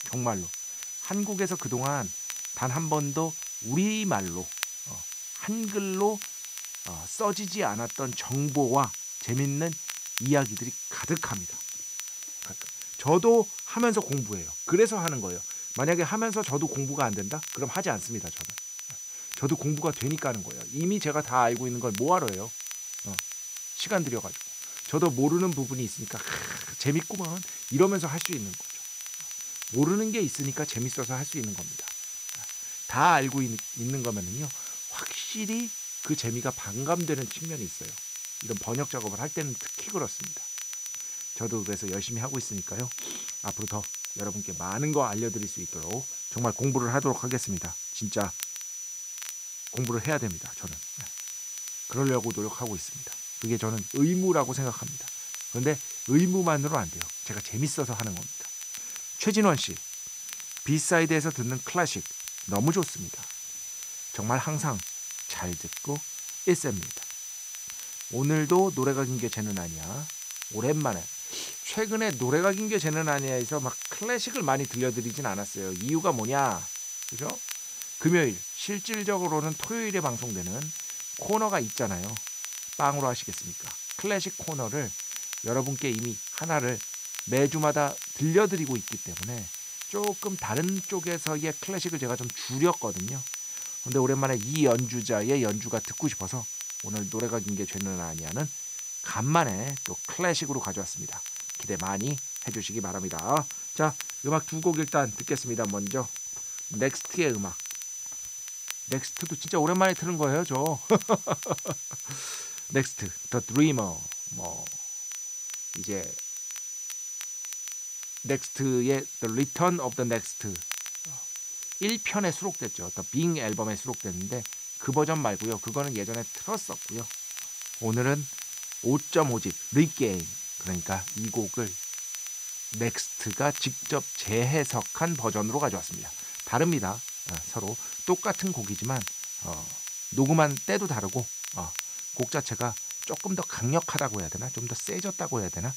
정말로. 한국에서 그동안 단한 번도 우리말로, 한글로 써지지 않았던 정보와 재밌는 이야기들이 가득합니다. 저도 하면서 공부해요. 그래서 하는 거예요. 만약에 하면서 저도 공부가 안 된다? 그럼 하지 않습니다, 저는. 저도 공부가 되니까 하는 거예요. 이미 제가 다 알고 있는 걸 뭐하러 해요? 어, 시간 들여가지고. 저도 모르는 부분이 있으니까 재밌구먼 이러면서 할수 있는 거죠. 모르는 게 있으니까 재밌어서 할수 있는 겁니다. 다 알고 있, 있는 거면요. 은 확실히 그 재미가 반감되는 측면이 있어요. 이런 번역 작업을 할 때는 특히 그렇습니다. 저도 그래서 열심히 하고 있으니까요. 앞으로 더 여러분께 많은 거 알려드릴 수 있도록 정말 공부를 하도록 하겠습니다. 진짜 공부를 해야 됩니다. 저는 네. 그러려고 노력하고 있습니다. 그게 저는 의무라고 생각합니다. 그런데 의무만으로 안 돼요. 제가 재밌어서 하는 겁니다. 최진원 씨 비사이드에서 듣는 클래식 너무 좋습니다. 정말 항상 잘 듣고 있습니다. 오늘도 노래가 긴게 재는 아니야. 오랜만에 최근에 노래가 긴게 재는 아니야에서 막 클래식을 많이 들려드리진 않았어요 이유가 뭐냐 그죠 금요일 실질적으로는 토요일에 방송되는 코너가 있잖아요 빵으로 하시겠습니까 클래식 코너를 여러분께 이미 하나를 매주마다 들려드리고 있기 때문에 조금 다른 쪽에서의 클래식을 제가 좀 줄였거든요 근데 오랜만에 이 연주자의 연주가 듣고 싶어서 오늘 노래가 긴게 재는 아니야는 간만에 또 클래식으로 가져왔습니다. 기대 많이 해 주시기 바랍니다. 자, 음악 두곡 일단 듣겠습니다. 먼저 넥스트의 음악. 넥스트도 진짜 오랜만에 틀은 거예요, 저. 넥스트 더 드리머. 뭐 이제 넥스트의 o 리턴 오브 더 넥스트. 1편에 수록됐죠. 더빙 g 앨범에 수록됐는데 그 버전 말고요. 그거는 예전에 틀었었고요. 오늘은 5.5집 리게임 그러니까 이 곡을 넥스트가 직접 재해석한 버전으로 가져왔습니다. 다릅니다. 서로 똑같은 곡이지만 어, 녹음한 때도 다르고 어, 곡 자체가 조금 더 강력하다고 해야 되나 좀더 세졌다고 해야 되나